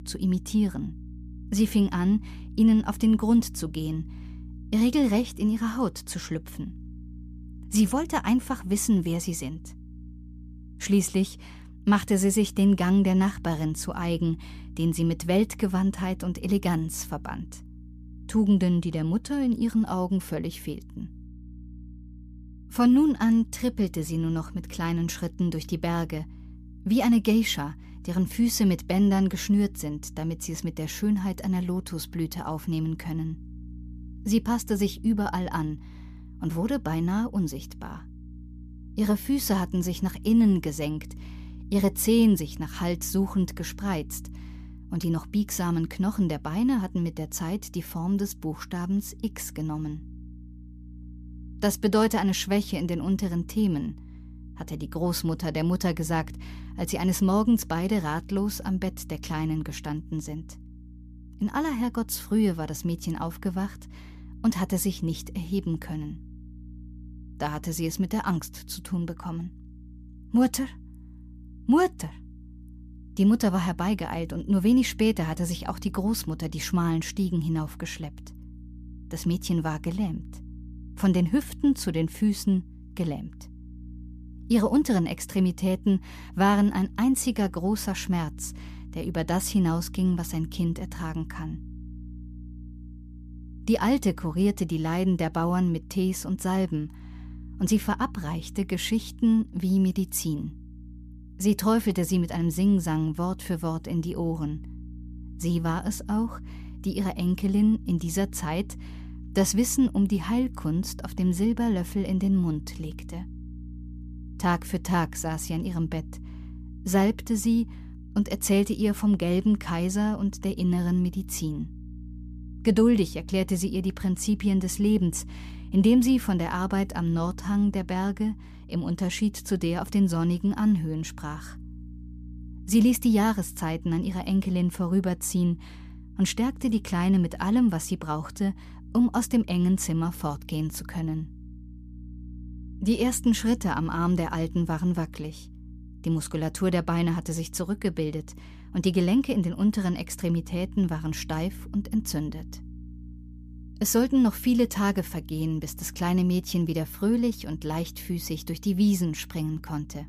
zu imitieren. Sie fing an, ihnen auf den Grund zu gehen, regelrecht in ihre Haut zu schlüpfen. Sie wollte einfach wissen, wer sie sind. Schließlich machte sie sich den Gang der Nachbarin zu eigen, den sie mit Weltgewandtheit und Eleganz verband, Tugenden, die der Mutter in ihren Augen völlig fehlten. Von nun an trippelte sie nur noch mit kleinen Schritten durch die Berge, wie eine Geisha, deren Füße mit Bändern geschnürt sind, damit sie es mit der Schönheit einer Lotusblüte aufnehmen können. Sie passte sich überall an und wurde beinahe unsichtbar. Ihre Füße hatten sich nach innen gesenkt, ihre Zehen sich nach Hals suchend gespreizt, und die noch biegsamen Knochen der Beine hatten mit der Zeit die Form des Buchstabens X genommen. Das bedeute eine Schwäche in den unteren Themen, hatte die Großmutter der Mutter gesagt, als sie eines Morgens beide ratlos am Bett der Kleinen gestanden sind. In aller Herrgottsfrühe war das Mädchen aufgewacht und hatte sich nicht erheben können. Da hatte sie es mit der Angst zu tun bekommen. Mutter? Mutter. Die Mutter war herbeigeeilt, und nur wenig später hatte sich auch die Großmutter die schmalen Stiegen hinaufgeschleppt. Das Mädchen war gelähmt, von den Hüften zu den Füßen gelähmt. Ihre unteren Extremitäten waren ein einziger großer Schmerz, der über das hinausging, was ein Kind ertragen kann. Die Alte kurierte die Leiden der Bauern mit Tees und Salben, und sie verabreichte Geschichten wie Medizin. Sie träufelte sie mit einem Singsang Wort für Wort in die Ohren. Sie war es auch, die ihre Enkelin in dieser Zeit das Wissen um die Heilkunst auf dem Silberlöffel in den Mund legte. Tag für Tag saß sie an ihrem Bett, salbte sie und erzählte ihr vom gelben Kaiser und der inneren Medizin. Geduldig erklärte sie ihr die Prinzipien des Lebens, indem sie von der Arbeit am Nordhang der Berge im Unterschied zu der auf den sonnigen Anhöhen sprach. Sie ließ die Jahreszeiten an ihrer Enkelin vorüberziehen und stärkte die Kleine mit allem, was sie brauchte, um aus dem engen Zimmer fortgehen zu können. Die ersten Schritte am Arm der Alten waren wackelig, die Muskulatur der Beine hatte sich zurückgebildet, und die Gelenke in den unteren Extremitäten waren steif und entzündet. Es sollten noch viele Tage vergehen, bis das kleine Mädchen wieder fröhlich und leichtfüßig durch die Wiesen springen konnte.